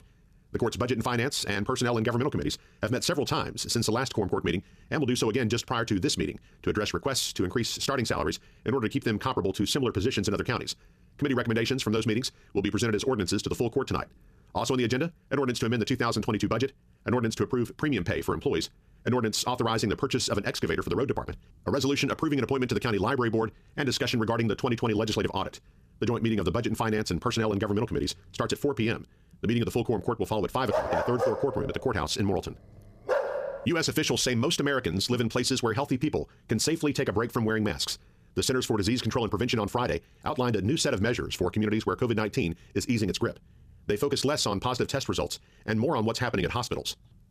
The court's budget and finance and personnel and governmental committees have met several times since the last Quorum Court meeting and will do so again just prior to this meeting to address requests to increase starting salaries in order to keep them comparable to similar positions in other counties. Committee recommendations from those meetings will be presented as ordinances to the full court tonight. Also on the agenda, an ordinance to amend the 2022 budget, an ordinance to approve premium pay for employees, an ordinance authorizing the purchase of an excavator for the road department, a resolution approving an appointment to the county library board, and discussion regarding the 2020 legislative audit. The joint meeting of the budget and finance and personnel and governmental committees starts at 4 p.m the meeting of the full quorum court will follow at five o'clock in the third floor courtroom at the courthouse in morrilton u.s officials say most americans live in places where healthy people can safely take a break from wearing masks the centers for disease control and prevention on friday outlined a new set of measures for communities where covid-19 is easing its grip they focus less on positive test results and more on what's happening at hospitals